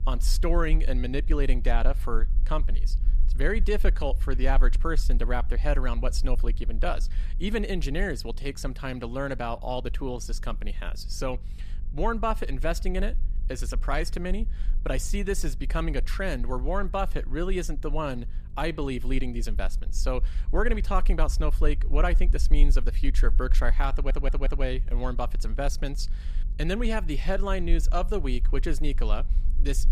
on storing and manipulating data for companies. It's very difficult for the average person to wrap their head around what Snowflake even does. Even engineers will take some time to learn about all the tools this company has. So, Warren Buffett investing in it. As a surprise to many, but I see this as becoming a trend where Warren Buffett really isn't the one, I believe, leading these investments. So we're going to be talking about Snowflake, what I think this means of the future of Berkshire Hathaway and Warren Buffett's investments. And then we have the headline news of the week, which is Nikola, this